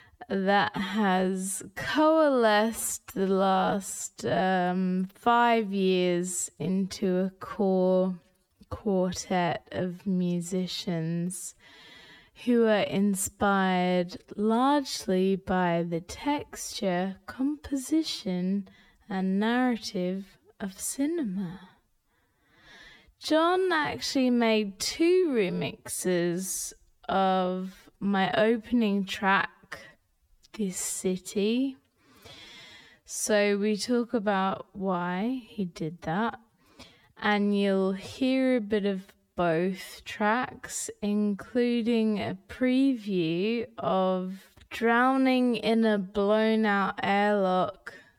That has coalesced the last um, five years into a core quartet of musicians who are inspired largely by the texture, composition, and narrative of cinema. John actually made two remixes of my opening track, This City. So we talk about why he did that, and you'll hear a bit of both tracks, including a preview of Drowning in a Blown Out Airlock.